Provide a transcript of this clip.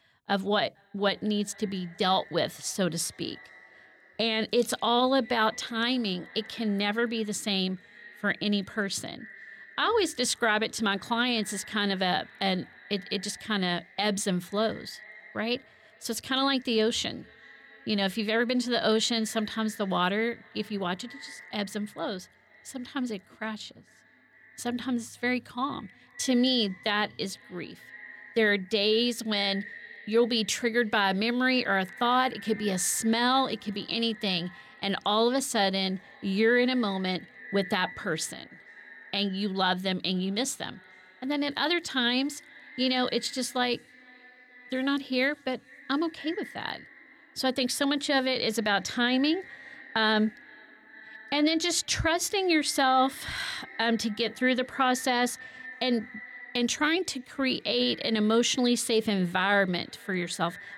of what what needs to be dealt with, so to speak. And it's all about timing. It can never be the same for any person. I always describe it to my clients as kind of a, and it, it just kind of ebbs and flows, right? So it's kind of like the ocean. You know, if you've ever been to the ocean, sometimes the water, if you watch it, it just ebbs and flows. Sometimes it crashes. Sometimes it's very calm. To me, that is grief. There are days when you'll be triggered by a memory or a thought, it could be a smell, it could be anything. And all of a sudden, you're in a moment with that person and you love them and you miss them and then at other times you know it's just like they're not here but i'm okay with that so i think so much of it is about timing um, and then just trusting yourself um, to get through the process and and trying to create an emotionally safe environment for yourself